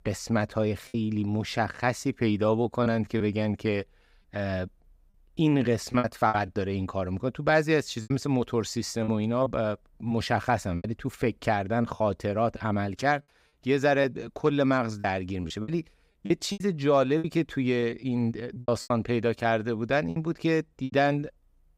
قسمت های خیلی مشخصی پیدا بکنند که بگن که این قسمت فقط داره این کار میکنه تو بعضی از چیزا مثل موتور سیستم و اینا مشخص هم. ولی تو فکر کردن خاطرات عمل کرد یه ذره کل مغز درگیر میشه ولی یه چیز جالبی که توی این داستان پیدا کرده بودن این بود که دیدن